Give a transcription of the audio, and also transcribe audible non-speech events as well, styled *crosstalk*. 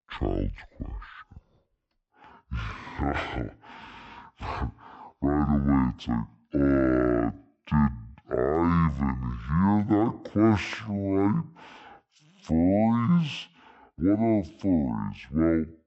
child's question yeah *laughs* right away it's like uh did i even hear that question right furries what are furries well